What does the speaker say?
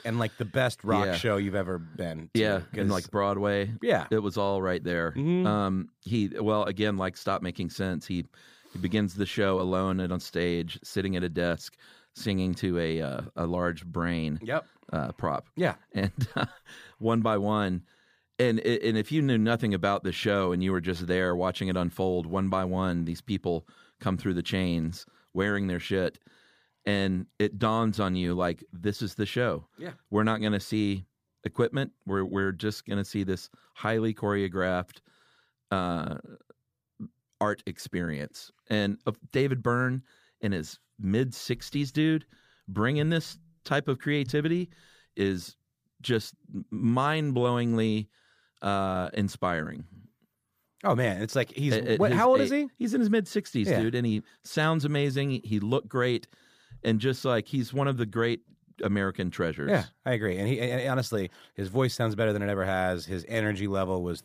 and like the best rock yeah. show you've ever been to. yeah and, like Broadway yeah it was all right there mm-hmm. um, he well again like stop making sense he, he begins the show alone and on stage sitting at a desk singing to a uh, a large brain yep. uh, prop yeah and uh, one by one and and if you knew nothing about the show and you were just there watching it unfold one by one these people come through the chains wearing their shit. And it dawns on you, like this is the show. Yeah, we're not going to see equipment. We're we're just going to see this highly choreographed uh, art experience. And uh, David Byrne, in his mid sixties, dude, bringing this type of creativity is just mind blowingly uh, inspiring. Oh man, it's like he's how old is he? He's in his mid sixties, dude, and he sounds amazing. He he looked great. And just like he's one of the great American treasures. Yeah, I agree. And he and honestly, his voice sounds better than it ever has. His energy level was